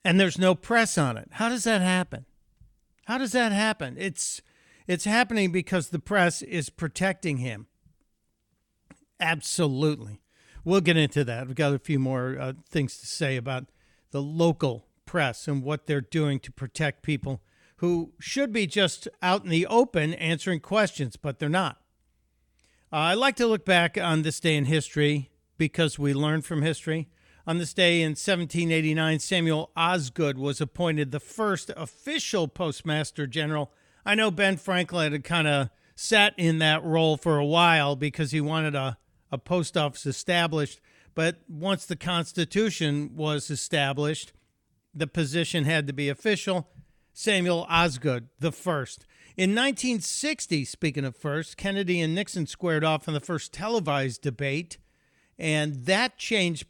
and there's no press on it. How does that happen? How does that happen? It's it's happening because the press is protecting him. Absolutely. We'll get into that. We've got a few more uh, things to say about the local press and what they're doing to protect people who should be just out in the open answering questions, but they're not. Uh, I like to look back on this day in history because we learn from history. On this day in 1789, Samuel Osgood was appointed the first official postmaster general. I know Ben Franklin had kind of sat in that role for a while because he wanted a, a post office established. But once the Constitution was established, the position had to be official. Samuel Osgood, the first. In 1960, speaking of first, Kennedy and Nixon squared off in the first televised debate, and that changed